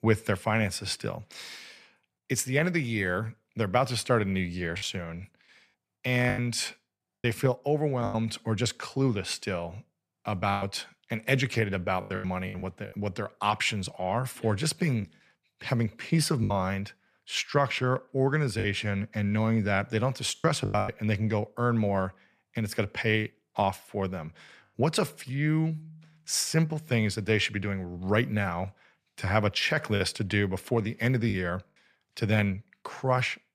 with their finances still. It's the end of the year. They're about to start a new year soon. And they feel overwhelmed or just clueless still about and educated about their money and what the, what their options are for just being having peace of mind, structure, organization, and knowing that they don't have to stress about it and they can go earn more and it's going to pay off for them. What's a few simple things that they should be doing right now to have a checklist to do before the end of the year to then crush